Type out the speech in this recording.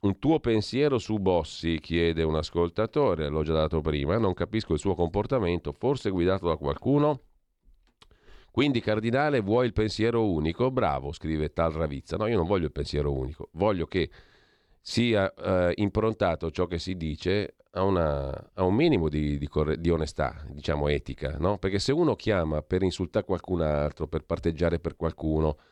un tuo pensiero su Bossi, chiede un ascoltatore, l'ho già dato prima, non capisco il suo comportamento, forse guidato da qualcuno. Quindi, cardinale, vuoi il pensiero unico? Bravo, scrive Tal Ravizza. No, io non voglio il pensiero unico, voglio che sia uh, improntato ciò che si dice a, una, a un minimo di, di, cor- di onestà, diciamo etica, no? perché se uno chiama per insultare qualcun altro, per parteggiare per qualcuno,